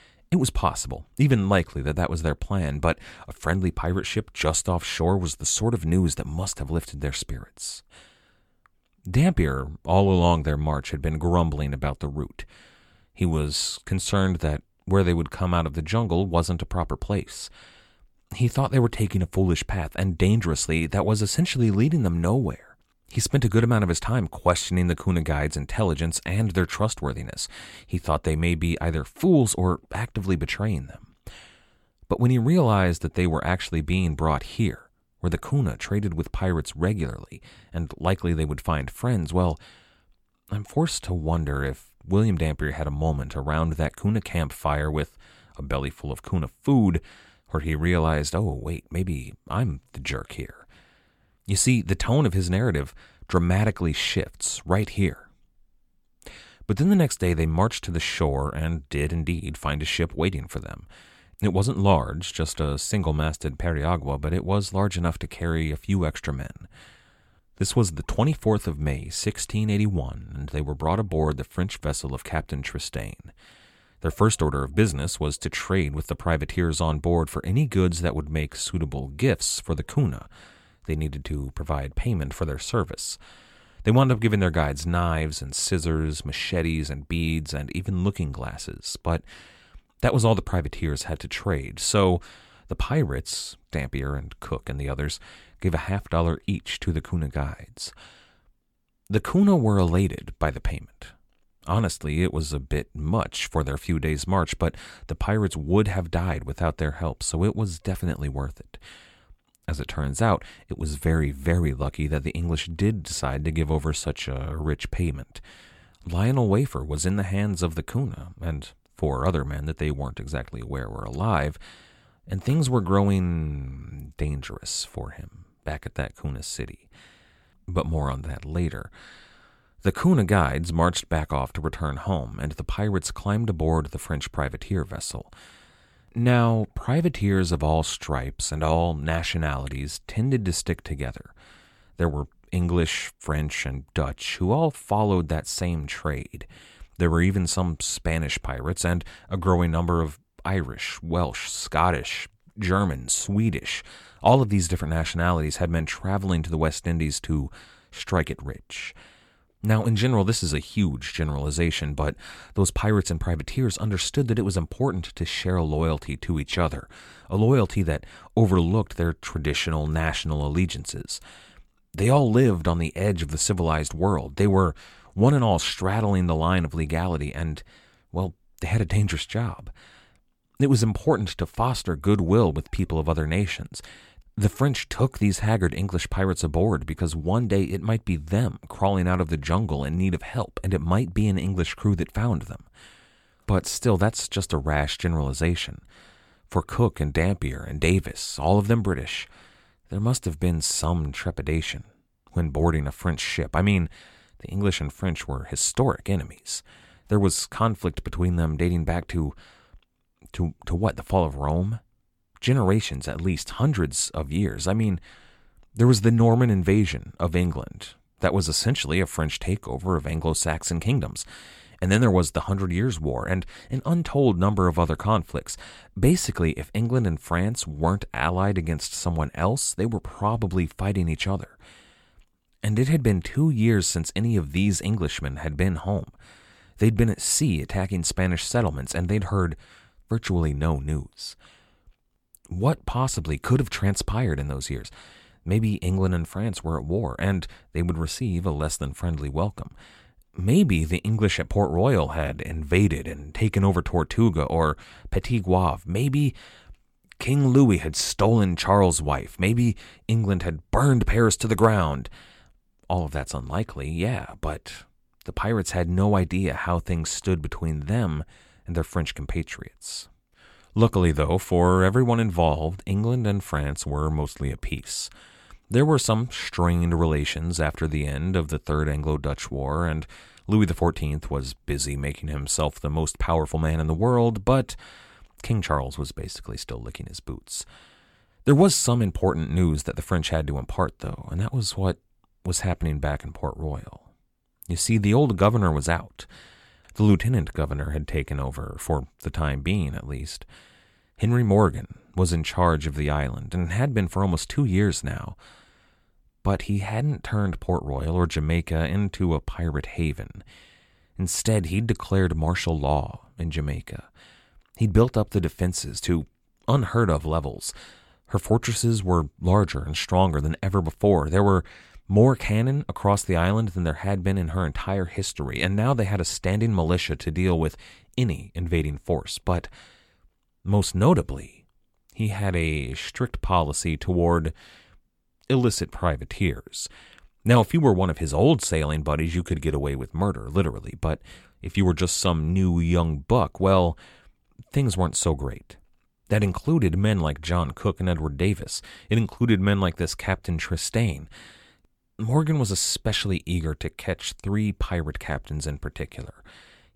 it was possible, even likely, that that was their plan, but a friendly pirate ship just offshore was the sort of news that must have lifted their spirits. Dampier, all along their march, had been grumbling about the route. He was concerned that. Where they would come out of the jungle wasn't a proper place. He thought they were taking a foolish path, and dangerously, that was essentially leading them nowhere. He spent a good amount of his time questioning the Kuna guides' intelligence and their trustworthiness. He thought they may be either fools or actively betraying them. But when he realized that they were actually being brought here, where the Kuna traded with pirates regularly, and likely they would find friends, well, I'm forced to wonder if. William Dampier had a moment around that Kuna campfire with a belly full of Kuna food, where he realized, Oh, wait, maybe I'm the jerk here. You see, the tone of his narrative dramatically shifts right here. But then the next day they marched to the shore and did indeed find a ship waiting for them. It wasn't large, just a single masted periagua, but it was large enough to carry a few extra men. This was the twenty fourth of may sixteen eighty one, and they were brought aboard the French vessel of Captain Tristain. Their first order of business was to trade with the privateers on board for any goods that would make suitable gifts for the kuna. They needed to provide payment for their service. They wound up giving their guides knives and scissors, machetes and beads, and even looking glasses, but that was all the privateers had to trade, so the pirates, Dampier and Cook and the others, gave a half dollar each to the Kuna guides. The Kuna were elated by the payment. Honestly, it was a bit much for their few days' march, but the pirates would have died without their help, so it was definitely worth it. As it turns out, it was very, very lucky that the English did decide to give over such a rich payment. Lionel Wafer was in the hands of the Kuna and four other men that they weren't exactly aware were alive. And things were growing dangerous for him back at that Kuna city. But more on that later. The Kuna guides marched back off to return home, and the pirates climbed aboard the French privateer vessel. Now, privateers of all stripes and all nationalities tended to stick together. There were English, French, and Dutch who all followed that same trade. There were even some Spanish pirates and a growing number of Irish, Welsh, Scottish, German, Swedish, all of these different nationalities had been traveling to the West Indies to strike it rich. Now, in general, this is a huge generalization, but those pirates and privateers understood that it was important to share a loyalty to each other, a loyalty that overlooked their traditional national allegiances. They all lived on the edge of the civilized world. They were one and all straddling the line of legality, and, well, they had a dangerous job. It was important to foster goodwill with people of other nations. The French took these haggard English pirates aboard because one day it might be them crawling out of the jungle in need of help, and it might be an English crew that found them. But still, that's just a rash generalization. For Cook and Dampier and Davis, all of them British, there must have been some trepidation when boarding a French ship. I mean, the English and French were historic enemies. There was conflict between them dating back to to to what the fall of rome generations at least hundreds of years i mean there was the norman invasion of england that was essentially a french takeover of anglo-saxon kingdoms and then there was the hundred years war and an untold number of other conflicts basically if england and france weren't allied against someone else they were probably fighting each other and it had been two years since any of these englishmen had been home they'd been at sea attacking spanish settlements and they'd heard Virtually no news. What possibly could have transpired in those years? Maybe England and France were at war, and they would receive a less than friendly welcome. Maybe the English at Port Royal had invaded and taken over Tortuga or Petit Guave. Maybe King Louis had stolen Charles' wife. Maybe England had burned Paris to the ground. All of that's unlikely, yeah, but the pirates had no idea how things stood between them. And their French compatriots. Luckily, though, for everyone involved, England and France were mostly at peace. There were some strained relations after the end of the Third Anglo Dutch War, and Louis XIV was busy making himself the most powerful man in the world, but King Charles was basically still licking his boots. There was some important news that the French had to impart, though, and that was what was happening back in Port Royal. You see, the old governor was out. The lieutenant governor had taken over, for the time being at least. Henry Morgan was in charge of the island, and had been for almost two years now. But he hadn't turned Port Royal or Jamaica into a pirate haven. Instead, he'd declared martial law in Jamaica. He'd built up the defenses to unheard of levels. Her fortresses were larger and stronger than ever before. There were more cannon across the island than there had been in her entire history, and now they had a standing militia to deal with any invading force. But most notably, he had a strict policy toward illicit privateers. Now, if you were one of his old sailing buddies, you could get away with murder, literally, but if you were just some new young buck, well, things weren't so great. That included men like John Cook and Edward Davis, it included men like this Captain Tristain. Morgan was especially eager to catch three pirate captains in particular.